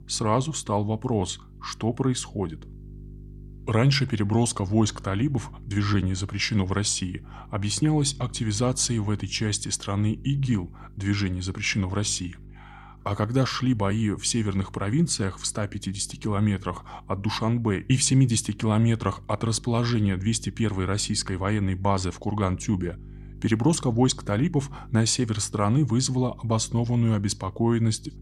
сразу встал вопрос, что происходит. Раньше переброска войск талибов, движение запрещено в России, объяснялась активизацией в этой части страны ИГИЛ, движение запрещено в России. А когда шли бои в северных провинциях в 150 километрах от Душанбе и в 70 километрах от расположения 201-й российской военной базы в Кургантюбе, переброска войск талибов на север страны вызвала обоснованную обеспокоенность в